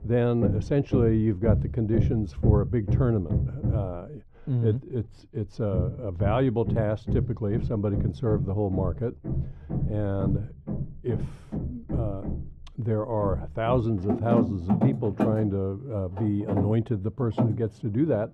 then essentially, you've got the conditions for a big tournament. Uh, mm-hmm. it, it's it's a, a valuable task. Typically, if somebody can serve the whole market, and if uh, there are thousands of thousands of people trying to uh, be anointed, the person who gets to do that,